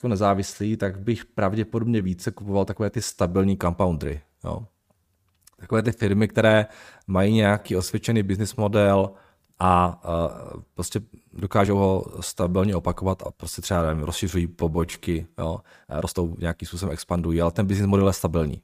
nezávislý, tak bych pravděpodobně více kupoval takové ty stabilní compoundry. Jo. Takové ty firmy, které mají nějaký osvědčený business model. A, a prostě dokážou ho stabilně opakovat a prostě třeba nevím, rozšiřují pobočky, jo, rostou nějaký způsobem, expandují, ale ten business model je stabilní.